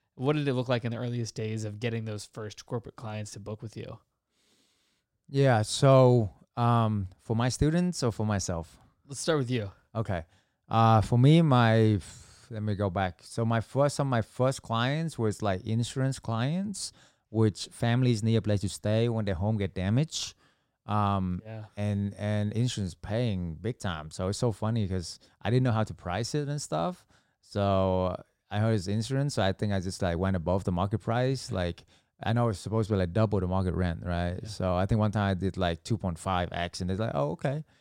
what did it look like in the earliest days of getting those first corporate clients to book with you? Yeah, so um, for my students or for myself? Let's start with you. Okay. Uh, for me, my f- let me go back. So my first some of my first clients was like insurance clients, which families need a place to stay when their home get damaged. Um, yeah. and, and insurance paying big time. So it's so funny because I didn't know how to price it and stuff. So I heard it's insurance. So I think I just like went above the market price. Yeah. Like I know it's supposed to be like double the market rent, right? Yeah. So I think one time I did like 2.5X and it's like, oh, okay.